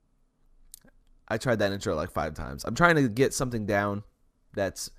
I tried that intro like five times. I'm trying to get something down that's